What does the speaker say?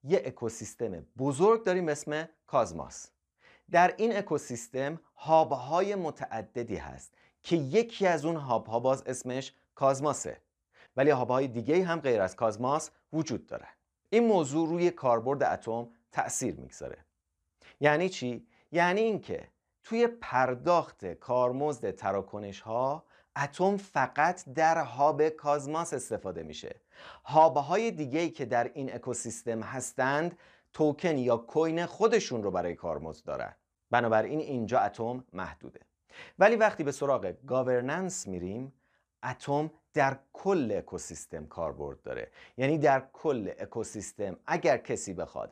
یه اکوسیستم بزرگ داریم اسم کازماس در این اکوسیستم های متعددی هست که یکی از اون ها باز اسمش کازماسه ولی هاب‌های دیگه‌ای هم غیر از کازماس وجود داره این موضوع روی کاربرد اتم تأثیر میگذاره یعنی چی یعنی اینکه توی پرداخت کارمزد تراکنش ها اتم فقط در هاب کازماس استفاده میشه هابهای های دیگه که در این اکوسیستم هستند توکن یا کوین خودشون رو برای کارمزد دارن بنابراین اینجا اتم محدوده ولی وقتی به سراغ گاورننس میریم اتم در کل اکوسیستم کاربرد داره یعنی در کل اکوسیستم اگر کسی بخواد